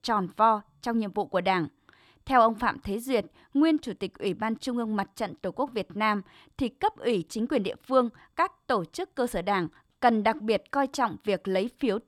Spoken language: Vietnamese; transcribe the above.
tròn vo trong nhiệm vụ của đảng. Theo ông Phạm Thế Duyệt, nguyên chủ tịch Ủy ban Trung ương Mặt trận Tổ quốc Việt Nam thì cấp ủy chính quyền địa phương, các tổ chức cơ sở đảng cần đặc biệt coi trọng việc lấy phiếu